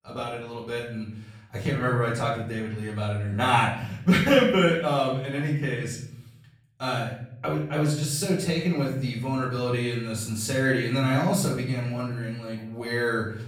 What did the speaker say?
about it a little bit and i can't remember if i talked with david lee about it or not but um in any case uh i was just so taken with the vulnerability and the sincerity and then i also began wondering like where